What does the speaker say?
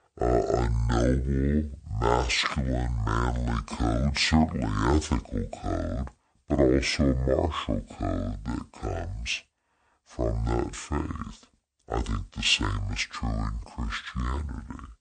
uh, a noble masculine manly code, certainly ethical code, but also a martial code that comes from that faith. I think the same is true in christianity